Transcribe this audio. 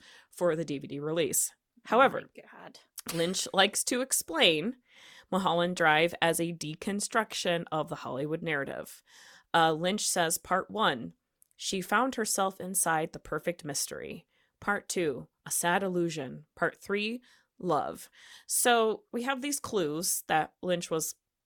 for the DVD release. However, oh Lynch likes to explain Maholland Drive as a deconstruction of the Hollywood narrative uh Lynch says part 1 she found herself inside the perfect mystery part 2 a sad illusion part 3 love so we have these clues that Lynch was